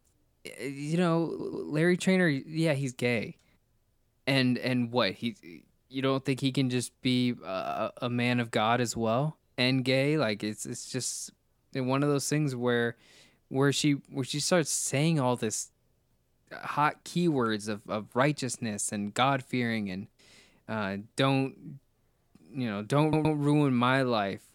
You know, Larry Trainer, yeah, he's gay, and and what he, you don't think he can just be a, a man of God as well and gay? Like it's it's just one of those things where where she where she starts saying all this hot keywords of of righteousness and God fearing and uh, don't you know don't ruin my life